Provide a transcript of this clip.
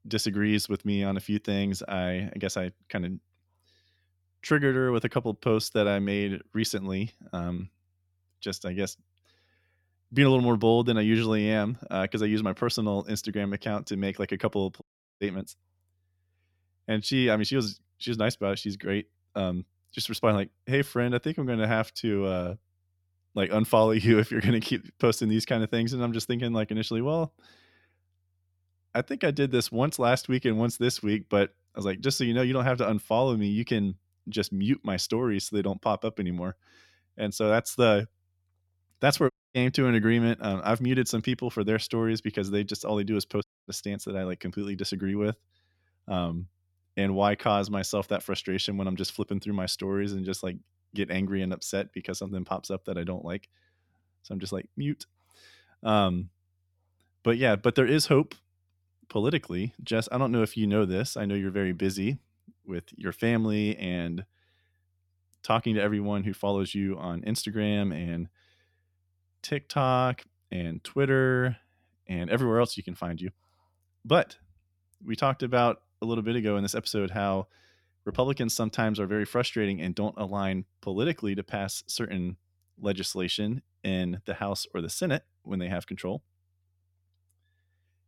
disagrees with me on a few things. I I guess I kind of triggered her with a couple of posts that I made recently. Um, just I guess being a little more bold than i usually am because uh, i use my personal instagram account to make like a couple of political statements and she i mean she was she was nice about it she's great um, just responding like hey friend i think i'm gonna have to uh, like unfollow you if you're gonna keep posting these kind of things and i'm just thinking like initially well i think i did this once last week and once this week but i was like just so you know you don't have to unfollow me you can just mute my stories so they don't pop up anymore and so that's the that's where came to an agreement. Uh, I've muted some people for their stories because they just all they do is post about a stance that I like completely disagree with. Um, and why cause myself that frustration when I'm just flipping through my stories and just like get angry and upset because something pops up that I don't like? So I'm just like mute. Um, but yeah, but there is hope politically. Jess, I don't know if you know this. I know you're very busy with your family and talking to everyone who follows you on Instagram and. TikTok and Twitter, and everywhere else you can find you. But we talked about a little bit ago in this episode how Republicans sometimes are very frustrating and don't align politically to pass certain legislation in the House or the Senate when they have control.